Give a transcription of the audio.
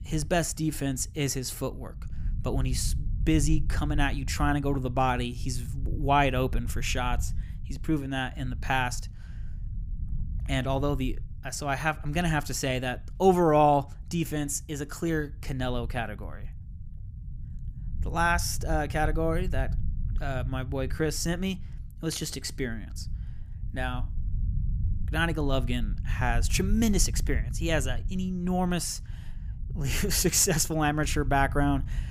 His best defense is his footwork, but when he's busy coming at you, trying to go to the body, he's wide open for shots. He's proven that in the past. And although the so I have I'm going to have to say that overall, defense is a clear Canelo category. The last uh, category that uh, my boy Chris sent me. It was just experience. Now, Gennady Golovkin has tremendous experience. He has a, an enormous, successful amateur background.